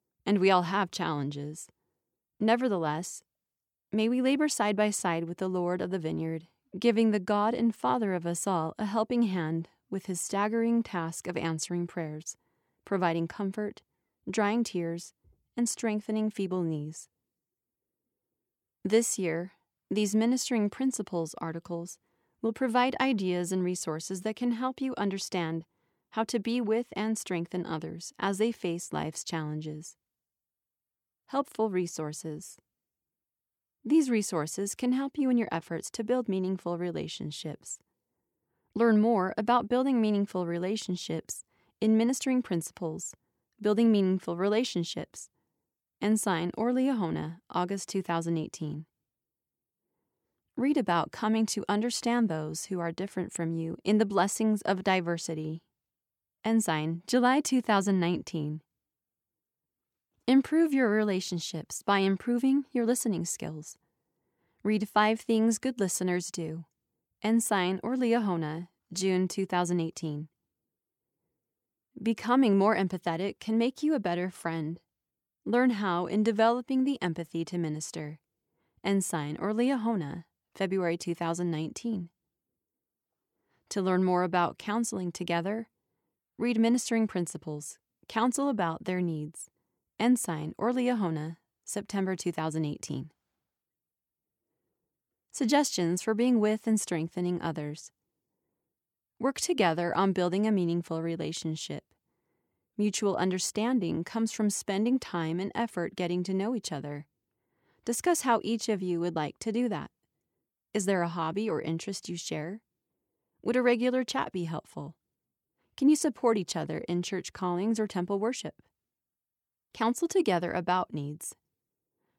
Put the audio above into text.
and we all have challenges, nevertheless, may we labor side by side with the Lord of the vineyard, giving the God and Father of us all a helping hand with his staggering task of answering prayers, providing comfort, drying tears, and strengthening feeble knees. This year, these Ministering Principles articles will provide ideas and resources that can help you understand how to be with and strengthen others as they face life's challenges. Helpful Resources These resources can help you in your efforts to build meaningful relationships. Learn more about building meaningful relationships in Ministering Principles, Building Meaningful Relationships. Ensign or Liahona, August 2018. Read about coming to understand those who are different from you in the blessings of diversity. Ensign, July 2019. Improve your relationships by improving your listening skills. Read Five Things Good Listeners Do. Ensign or Liahona, June 2018. Becoming more empathetic can make you a better friend. Learn how in developing the empathy to minister. Ensign or Liahona, February 2019. To learn more about counseling together, read Ministering Principles, Counsel About Their Needs. Ensign or Liahona, September 2018. Suggestions for being with and strengthening others. Work together on building a meaningful relationship. Mutual understanding comes from spending time and effort getting to know each other. Discuss how each of you would like to do that. Is there a hobby or interest you share? Would a regular chat be helpful? Can you support each other in church callings or temple worship? Counsel together about needs.